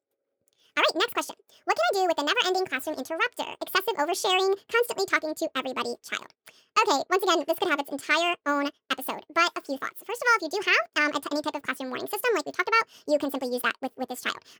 All right, next question. What can I do with the never ending classroom interrupter, excessive oversharing, constantly talking to everybody, child? Okay, once again, this could have its entire own episode but a few thoughts first of all if you do have um, a t- any type of classroom warning system like we've talked about you can simply use that with, with this child